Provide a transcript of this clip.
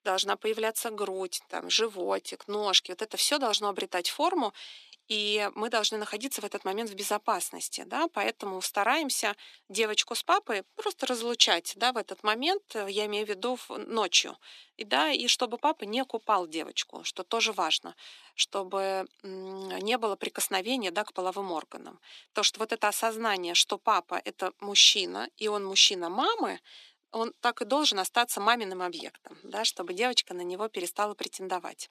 должна появляться грудь, там животик, ножки. Вот это все должно обретать форму. И мы должны находиться в этот момент в безопасности. Да? Поэтому стараемся девочку с папой просто разлучать да, в этот момент, я имею в виду ночью, и, да, и чтобы папа не купал девочку, что тоже важно, чтобы не было прикосновения да, к половым органам. То, что вот это осознание, что папа — это мужчина, и он мужчина мамы, он так и должен остаться маминым объектом, да, чтобы девочка на него перестала